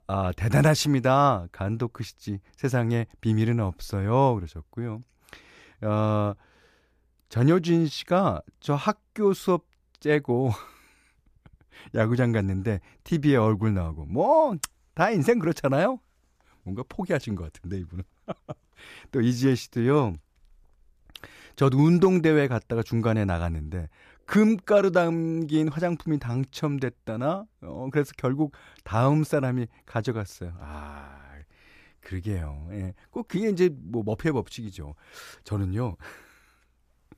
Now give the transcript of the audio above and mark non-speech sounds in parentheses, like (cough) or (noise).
아, 대단하십니다. 간도 크시지. 세상에 비밀은 없어요. 그러셨고요. 어, 전효진 씨가 저 학교 수업 째고, (laughs) 야구장 갔는데, TV에 얼굴 나오고, 뭐, 다 인생 그렇잖아요? 뭔가 포기하신 것 같은데, 이분은. (laughs) 또, 이지혜 씨도요, 저도 운동대회 갔다가 중간에 나갔는데, 금가루 담긴 화장품이 당첨됐다나, 어, 그래서 결국 다음 사람이 가져갔어요. 아, 그러게요. 예. 꼭 그게 이제 뭐 머피의 법칙이죠. 저는요,